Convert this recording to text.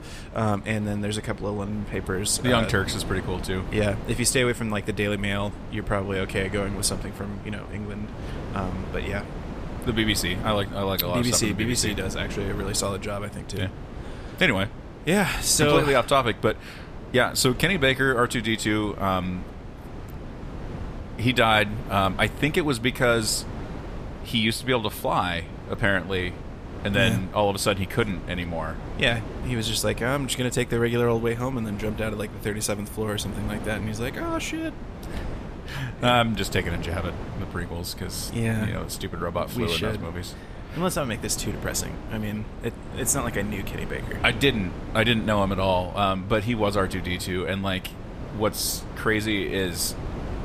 um, and then there's a couple of london papers the young uh, turks is pretty cool too yeah if you stay away from like the daily mail you're probably okay going with something from you know england um, but yeah the BBC, I like. I like a lot BBC, of stuff from the BBC. BBC does actually a really solid job, I think, too. Yeah. Anyway, yeah. So. Completely off topic, but yeah. So Kenny Baker, R two D two, he died. Um, I think it was because he used to be able to fly, apparently, and then yeah. all of a sudden he couldn't anymore. Yeah, he was just like, oh, I'm just gonna take the regular old way home, and then jumped out of like the thirty seventh floor or something like that, and he's like, oh shit. I'm yeah. um, just taking a jab at the prequels because yeah. you know that stupid robot flew in those movies Let's not make this too depressing I mean it, it's not like I knew Kenny Baker I didn't I didn't know him at all um, but he was R2-D2 and like what's crazy is